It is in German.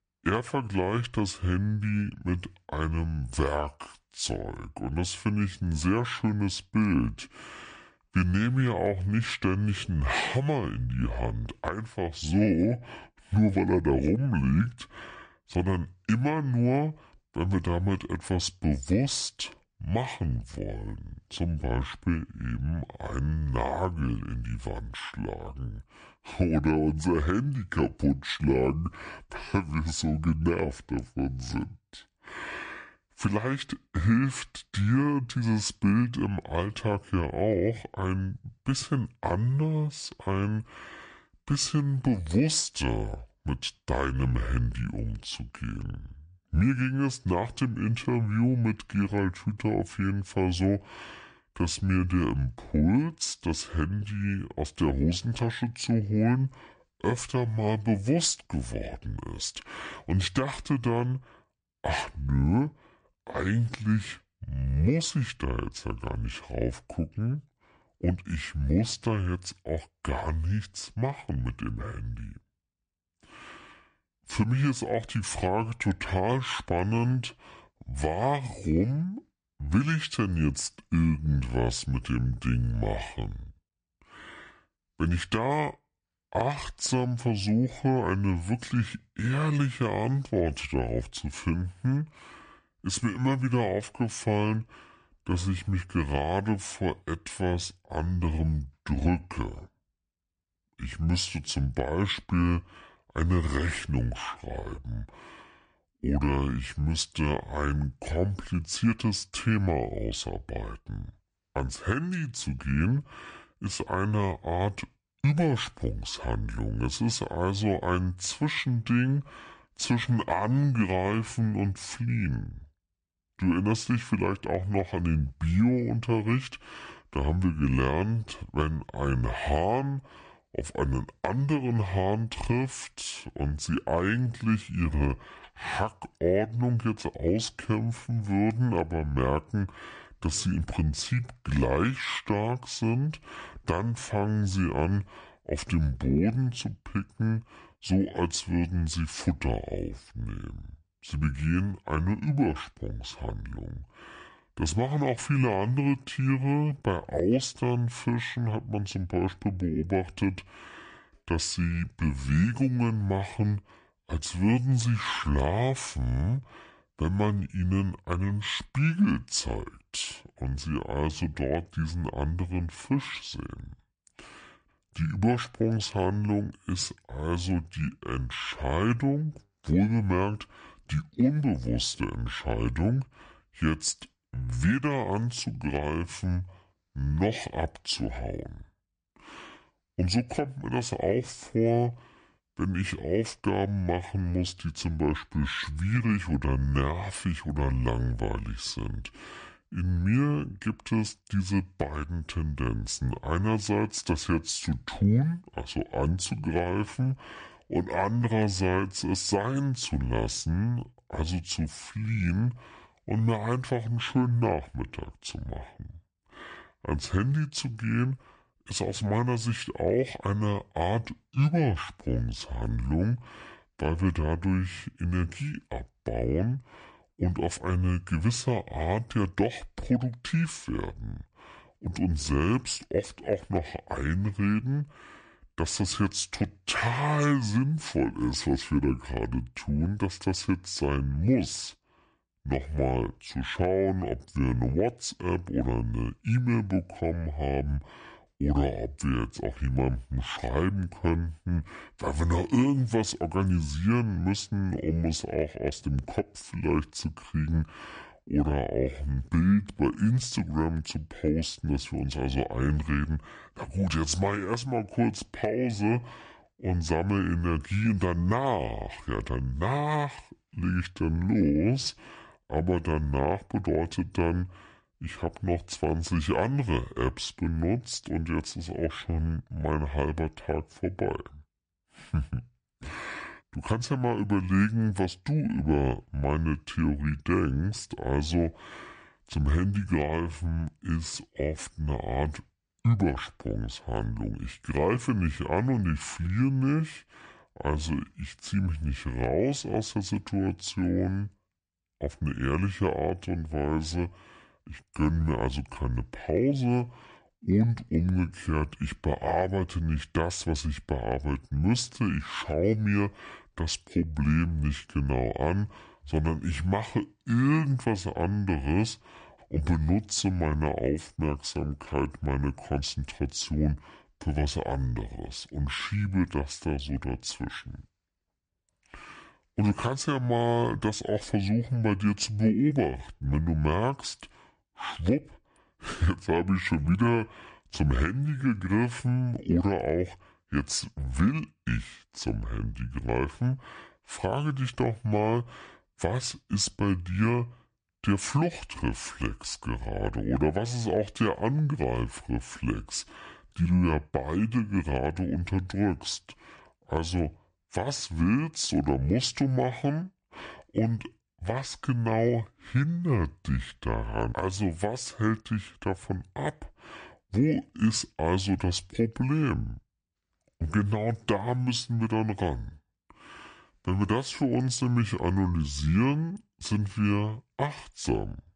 Er vergleicht das Handy mit einem Werkzeug. Und das finde ich ein sehr schönes Bild. Wir nehmen ja auch nicht ständig einen Hammer in die Hand, einfach so, nur weil er da rumliegt, sondern immer nur, wenn wir damit etwas bewusst machen wollen. Zum Beispiel eben einen Nagel in die Wand schlagen oder unser Handy kaputt schlagen, weil wir so genervt davon sind. Vielleicht hilft dir dieses Bild im Alltag ja auch, ein bisschen anders, ein bisschen bewusster mit deinem Handy umzugehen. Mir ging es nach dem Interview mit Gerald Hüter auf jeden Fall so, dass mir der Impuls, das Handy aus der Hosentasche zu holen, öfter mal bewusst geworden ist. Und ich dachte dann, ach nö, eigentlich muss ich da jetzt ja gar nicht raufgucken und ich muss da jetzt auch gar nichts machen mit dem Handy. Für mich ist auch die Frage total spannend: warum will ich denn jetzt irgendwas mit dem Ding machen? Wenn ich da achtsam versuche, eine wirklich ehrliche Antwort darauf zu finden, ist mir immer wieder aufgefallen, dass ich mich gerade vor etwas anderem drücke. Ich müsste zum Beispiel eine Rechnung schreiben, oder ich müsste ein kompliziertes Thema ausarbeiten. Ans Handy zu gehen, ist eine Art Übersprungshandlung, es ist also ein Zwischending zwischen Angreifen und Fliehen. Du erinnerst dich vielleicht auch noch an den Bio-Unterricht. Da haben wir gelernt, wenn ein Hahn auf einen anderen Hahn trifft und sie eigentlich ihre Hackordnung jetzt auskämpfen würden, aber merken, dass sie im Prinzip gleich stark sind, dann fangen sie an, auf dem Boden zu picken, so als würden sie Futter aufnehmen. Sie begehen eine Übersprungshandlung. Das machen auch viele andere Tiere. Bei Austernfischen hat man zum Beispiel beobachtet, dass sie Bewegungen machen, als würden sie schlafen, wenn man ihnen einen Spiegel zeigt und sie also dort diesen anderen Fisch sehen. Die Übersprungshandlung ist also die Entscheidung, wohlbemerkt, die unbewusste Entscheidung, jetzt weder anzugreifen noch abzuhauen. Und so kommt mir das auch vor, wenn ich Aufgaben machen muss, die zum Beispiel schwierig oder nervig oder langweilig sind. In mir gibt es diese beiden Tendenzen. Einerseits das jetzt zu tun, also anzugreifen, und andererseits es sein zu lassen, also zu fliehen und mir einfach einen schönen Nachmittag zu machen. Ans Handy zu gehen ist aus meiner Sicht auch eine Art Übersprungshandlung, weil wir dadurch Energie abbauen und auf eine gewisse Art ja doch produktiv werden und uns selbst oft auch noch einreden, dass das jetzt total sinnvoll ist, was wir da gerade tun, dass das jetzt sein muss. Nochmal zu schauen, ob wir eine WhatsApp oder eine E-Mail bekommen haben oder ob wir jetzt auch jemandem schreiben könnten, weil wir noch irgendwas organisieren müssen, um es auch aus dem Kopf vielleicht zu kriegen oder auch ein Bild bei Instagram zu posten, dass wir uns also einreden. Na gut, jetzt mache ich erstmal kurz Pause und sammle Energie und danach, ja, danach lege ich dann los, aber danach bedeutet dann, ich habe noch 20 andere Apps benutzt und jetzt ist auch schon mein halber Tag vorbei. Du kannst ja mal überlegen, was du über meine Theorie denkst. Also, zum Handy greifen ist oft eine Art Übersprungshandlung. Ich greife nicht an und ich fliehe nicht, also ich ziehe mich nicht raus aus der Situation. Auf eine ehrliche Art und Weise. Ich gönne mir also keine Pause und umgekehrt, ich bearbeite nicht das, was ich bearbeiten müsste. Ich schaue mir das Problem nicht genau an, sondern ich mache irgendwas anderes und benutze meine Aufmerksamkeit, meine Konzentration für was anderes und schiebe das da so dazwischen. Und du kannst ja mal das auch versuchen bei dir zu beobachten. Wenn du merkst, schwupp, jetzt habe ich schon wieder zum Handy gegriffen oder auch, jetzt will ich zum Handy greifen, frage dich doch mal, was ist bei dir? Der Fluchtreflex gerade oder was ist auch der Angreifreflex, die du ja beide gerade unterdrückst. Also was willst oder musst du machen und was genau hindert dich daran? Also was hält dich davon ab? Wo ist also das Problem? Und genau da müssen wir dann ran. Wenn wir das für uns nämlich analysieren, sind wir achtsam,